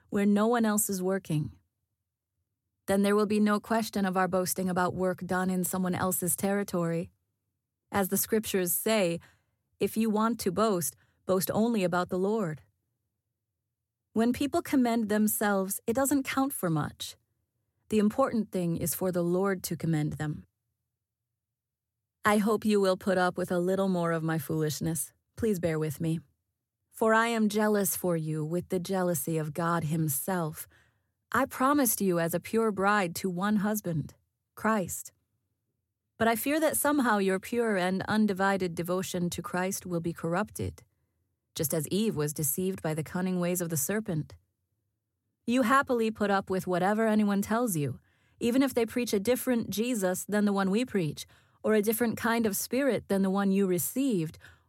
where no one else is working. Then there will be no question of our boasting about work done in someone else's territory. As the scriptures say, if you want to boast, boast only about the Lord. When people commend themselves, it doesn't count for much. The important thing is for the Lord to commend them. I hope you will put up with a little more of my foolishness. Please bear with me. For I am jealous for you with the jealousy of God Himself. I promised you as a pure bride to one husband, Christ. But I fear that somehow your pure and undivided devotion to Christ will be corrupted, just as Eve was deceived by the cunning ways of the serpent. You happily put up with whatever anyone tells you, even if they preach a different Jesus than the one we preach. Or a different kind of spirit than the one you received,